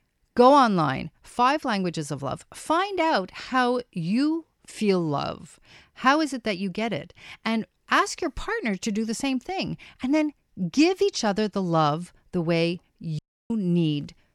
Go online, 5 languages of love. Find out how you feel love. How is it that you get it? And ask your partner to do the same thing. And then give each other the love the way need